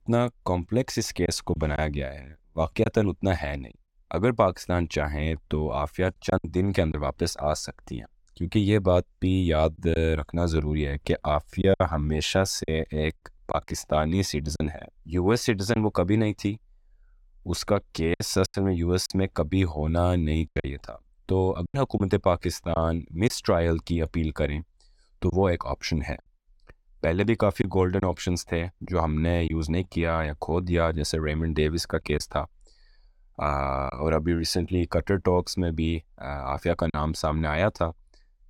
complex اس case کو بنایا گیا ہے واقعتاً اتنا ہے نہیں اگر پاکستان چاہیں تو عافیہ چند دن کے اندر واپس آ سکتی ہیں کیونکہ یہ بات بھی یاد رکھنا ضروری ہے کہ عافیہ ہمیشہ سے ایک پاکستانی سٹیزن ہے یو ایس سٹیزن وہ کبھی نہیں تھی اس کا کیس اصل میں یو ایس میں کبھی ہونا نہیں چاہیے تھا تو اگر حکومت پاکستان مس ٹرائل کی اپیل کریں تو وہ ایک آپشن ہے پہلے بھی کافی گولڈن آپشنس تھے جو ہم نے یوز نہیں کیا یا کھو دیا جیسے ریمن ڈیوس کا کیس تھا اور ابھی ریسنٹلی کٹر ٹوکس میں بھی عافیہ کا نام سامنے آیا تھا